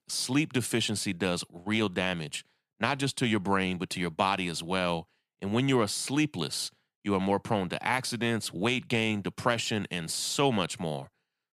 sleep deficiency does real damage, not just to your brain, but to your body as well. And when you are sleepless, you are more prone to accidents, weight gain, depression, and so much more.